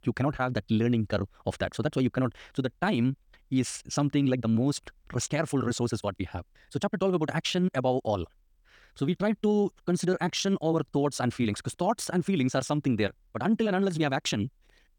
you cannot have that learning curve of that. So that's why you cannot. So the time is something like the most careful resources what we have. So chapter 12 about action above all. So we try to. Consider action over thoughts and feelings because thoughts and feelings are something there. But until and unless we have action,